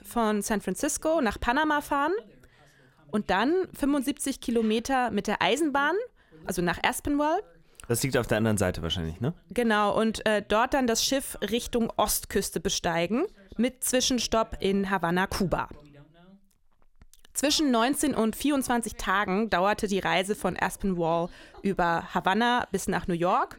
von San Francisco nach Panama fahren und dann 75 Kilometer mit der Eisenbahn, also nach Aspenwall. Das liegt auf der anderen Seite wahrscheinlich, ne? Genau, und äh, dort dann das Schiff Richtung Ostküste besteigen, mit Zwischenstopp in Havanna, Kuba. Zwischen 19 und 24 Tagen dauerte die Reise von Aspenwall über Havanna bis nach New York.